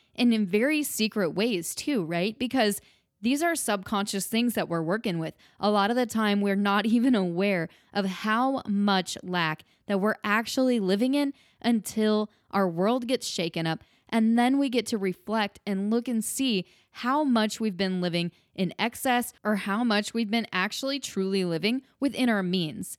and in very secret ways too, right? Because these are subconscious things that we're working with. A lot of the time we're not even aware of how much lack that we're actually living in until our world gets shaken up. And then we get to reflect and look and see how much we've been living in excess or how much we've been actually truly living within our means.